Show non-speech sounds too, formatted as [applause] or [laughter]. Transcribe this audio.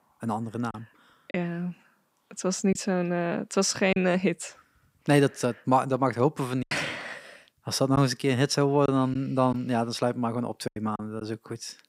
een andere naam. Ja, het was niet zo'n, uh, het was geen uh, hit. Nee, dat, dat, ma- dat maakt hopen van niet. [laughs] Als dat nog eens een keer een hit zou worden, dan, dan, ja, dan sluit het maar gewoon op twee maanden. Dat is ook goed.